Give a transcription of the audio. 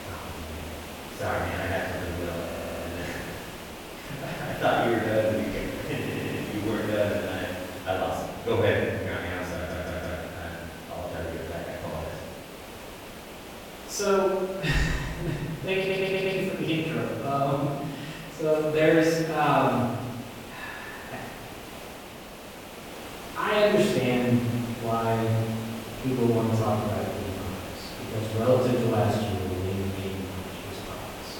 oh man sorry man i had something well and then i thought you were done and you kept the, and you weren't done and i i lost it go ahead johnny i'm sorry I'm, i'll try to get it back i apologize so thank you for the intro um, so there's um, I, I understand why people want to talk about it being progress because relative to last year winning a game in march is progress